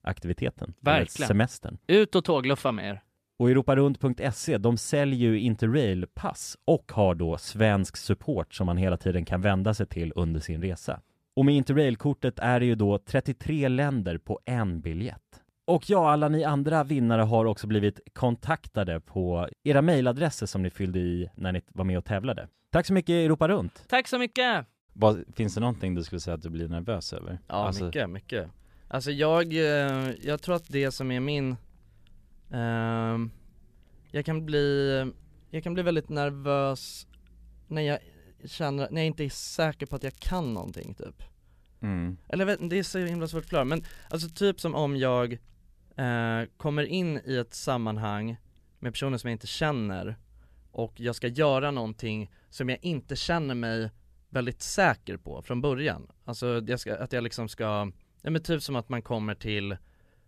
Verkligen. Semestern. Ut och tågluffa mer. Och europarunt.se, de säljer ju Interrail-pass och har då svensk support som man hela tiden kan vända sig till under sin resa. Och med Interrail-kortet är det ju då 33 länder på en biljett. Och ja, alla ni andra vinnare har också blivit kontaktade på era mejladresser som ni fyllde i när ni var med och tävlade. Tack så mycket, Europarunt! Tack så mycket! Vad, finns det någonting du skulle säga att du blir nervös över? Ja, alltså... mycket, mycket. Alltså, jag, jag tror att det som är min Uh, jag, kan bli, jag kan bli väldigt nervös när jag, känner, när jag inte är säker på att jag kan någonting typ mm. Eller det är så himla svårt att klara. Men alltså typ som om jag uh, kommer in i ett sammanhang med personer som jag inte känner Och jag ska göra någonting som jag inte känner mig väldigt säker på från början Alltså jag ska, att jag liksom ska, är ja, med typ som att man kommer till